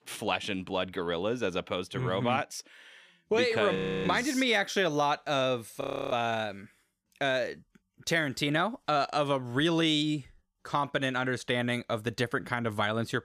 flesh and blood gorillas as opposed to mm-hmm. robots well because... it reminded me actually a lot of um, uh, Tarantino uh, of a really competent understanding of the different kind of violence